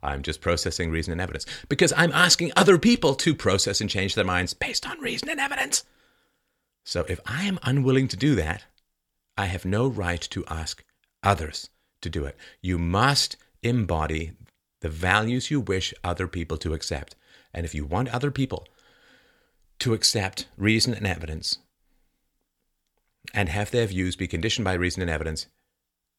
I'm just processing reason and evidence. Because I'm asking other people to process and change their minds based on reason and evidence. So if I am unwilling to do that, I have no right to ask others to do it. You must Embody the values you wish other people to accept. And if you want other people to accept reason and evidence and have their views be conditioned by reason and evidence,